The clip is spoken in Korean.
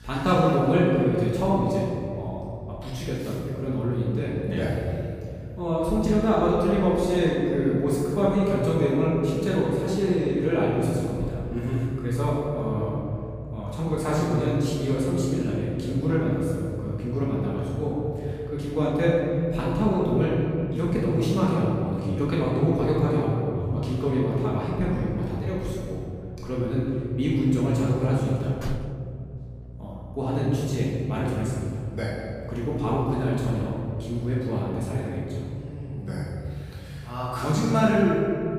반탁 운동을 그 이제 처음 이제 어, 막 부추겼던 그런 언론인데. 음, 네. 네. 어, 송지류는 아마도 틀림없이 그 모스크바 회의 결정 내용을 실제로 사실을 알고 있었을 겁니다. 그래서 어, 어, 1945년 12월 30일 날에 김구를 만났어요. 그 김구를 만나가지고 그 김구한테 반탁 운동을 이렇게 너무 심하게 하고 이렇게, 이렇게 막 너무 과격하게 하고 막, 막 길거리에 막다막 행패 부리고 막다 때려 부수고 그러면은 미 군정을 자극을 할수 있다. 어고 하는 취지에 말을 전했습니다. 네. 그리고 바로 그날 저녁 김구의 부하한테 살해당했죠. 음네. 아 그, 거짓말을